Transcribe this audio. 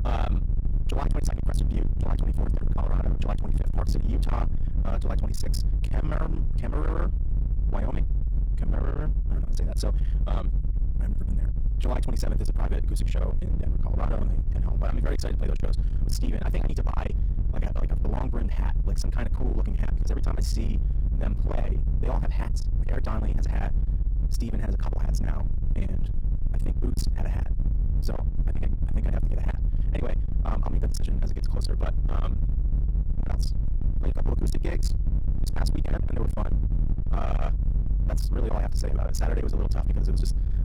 um. July 22nd, Crested Butte, July 24th, Denver, Colorado, July 25th, Park City, Utah, uh, July 26th, Kemmer- Kemmerer, Wyoming, Camerer, I don't know how to say that. So, um, I've never been there. July 27th is a private acoustic show in Denver, Colorado, and they head home, but I'm very excited to play those shows with Steven. I think I need to buy like a, like a, a long brimmed hat like some kind of cool looking hat because every time I see them play, they all have hats. Like Eric Donnelly has a hat, Steven has a couple hats now, and I think Boots had a hat. So I think I, I, think I have to get a hat. Anyway, um, I'll make that decision as it gets closer. But um, what else? I played a couple acoustic gigs this past weekend and they were fun. Uh that's really all I have to say about it. Saturday was a little tough because it was just